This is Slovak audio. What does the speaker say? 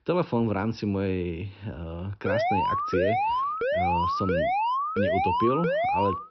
Telefón v rámci mojej uh, krásnej akcie uh, som neutopil, ale